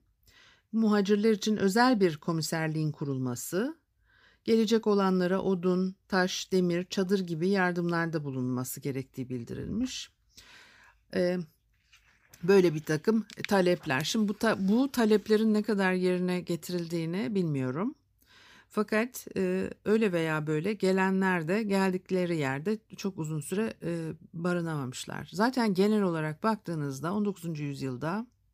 muhacirler için özel bir komiserliğin kurulması, gelecek olanlara odun, taş, demir, çadır gibi yardımlarda bulunması gerektiği bildirilmiş. Böyle bir takım talepler. Şimdi bu taleplerin ne kadar yerine getirildiğini bilmiyorum. Fakat e, öyle veya böyle gelenler de geldikleri yerde çok uzun süre e, barınamamışlar. Zaten genel olarak baktığınızda 19. yüzyılda